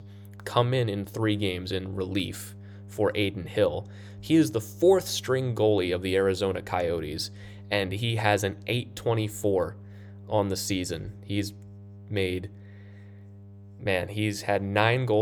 come in in three games in relief for Aiden Hill. He is the fourth string goalie of the Arizona Coyotes, and he has an 8.24 on the season. He's made. Man, he's had nine